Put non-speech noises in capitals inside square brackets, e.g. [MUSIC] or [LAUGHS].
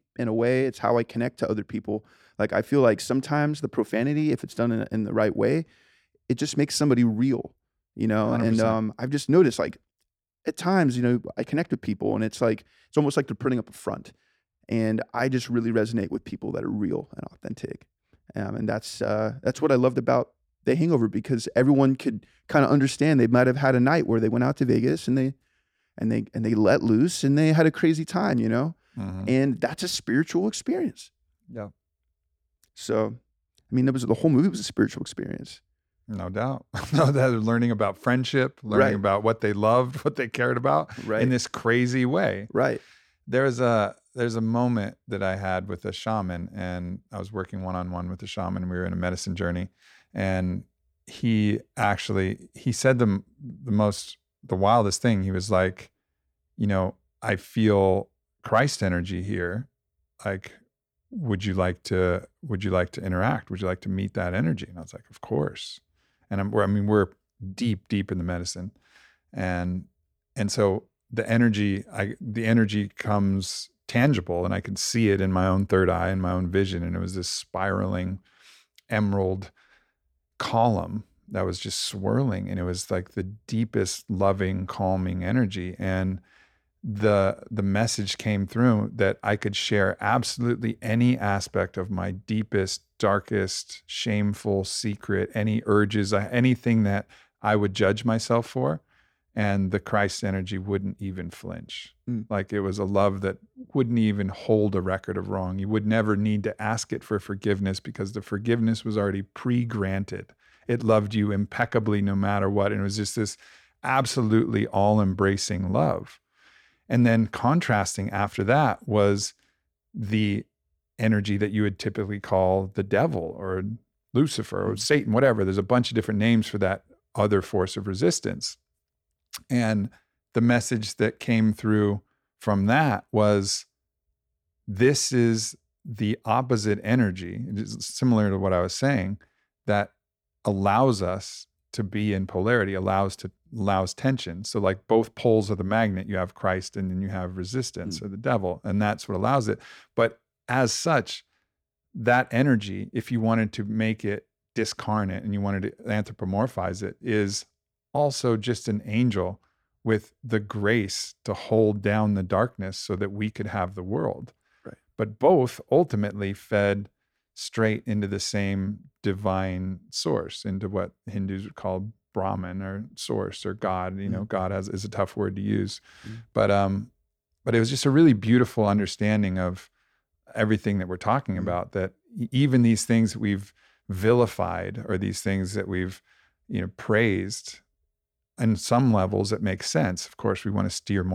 in a way, it's how I connect to other people. Like I feel like sometimes the profanity, if it's done in, in the right way, it just makes somebody real. You know, 100%. and um, I've just noticed like at times, you know, I connect with people, and it's like it's almost like they're putting up a front, and I just really resonate with people that are real and authentic. Um, and that's uh that's what i loved about the hangover because everyone could kind of understand they might have had a night where they went out to vegas and they and they and they let loose and they had a crazy time you know mm-hmm. and that's a spiritual experience yeah so i mean that was the whole movie was a spiritual experience no doubt no [LAUGHS] they learning about friendship learning right. about what they loved what they cared about right. in this crazy way right there's a there's a moment that I had with a shaman, and I was working one-on-one with the shaman. And we were in a medicine journey, and he actually he said the the most the wildest thing. He was like, "You know, I feel Christ energy here. Like, would you like to would you like to interact? Would you like to meet that energy?" And I was like, "Of course!" And I'm, I mean, we're deep, deep in the medicine, and and so the energy, I the energy comes tangible and i could see it in my own third eye and my own vision and it was this spiraling emerald column that was just swirling and it was like the deepest loving calming energy and the the message came through that i could share absolutely any aspect of my deepest darkest shameful secret any urges anything that i would judge myself for and the Christ energy wouldn't even flinch. Mm. Like it was a love that wouldn't even hold a record of wrong. You would never need to ask it for forgiveness because the forgiveness was already pre granted. It loved you impeccably no matter what. And it was just this absolutely all embracing love. And then contrasting after that was the energy that you would typically call the devil or Lucifer or mm-hmm. Satan, whatever. There's a bunch of different names for that other force of resistance. And the message that came through from that was this is the opposite energy, similar to what I was saying, that allows us to be in polarity, allows to allows tension. So, like both poles of the magnet, you have Christ and then you have resistance mm-hmm. or the devil. And that's what allows it. But as such, that energy, if you wanted to make it discarnate and you wanted to anthropomorphize it, is. Also, just an angel with the grace to hold down the darkness, so that we could have the world. Right. But both ultimately fed straight into the same divine source, into what Hindus would call Brahman or source or God. You mm-hmm. know, God has, is a tough word to use, mm-hmm. but um, but it was just a really beautiful understanding of everything that we're talking mm-hmm. about. That even these things we've vilified or these things that we've you know praised and some levels it makes sense of course we want to steer